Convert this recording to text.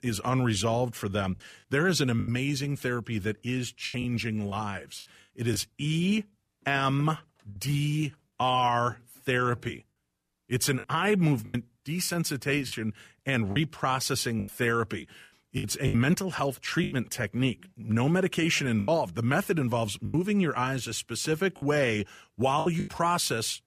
is unresolved for them there is an amazing therapy that is changing lives it is emdr therapy it's an eye movement Desensitization and reprocessing therapy. It's a mental health treatment technique. No medication involved. The method involves moving your eyes a specific way while you process